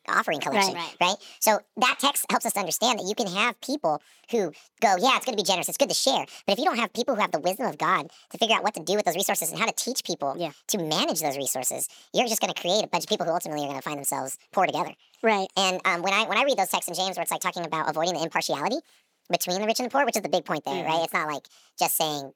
offering collection. Right, right. Right. So that text helps us to understand that you can have people who go, yeah, it's good to be generous, it's good to share. But if you don't have people who have the wisdom of God, to figure out what to do with those resources and how to teach people yeah. to manage those resources you're just going to create a bunch of people who ultimately are going to find themselves poor together right and um, when i when i read those texts in james where it's like talking about avoiding the impartiality between the rich and the poor which is the big point there mm-hmm. right it's not like just saying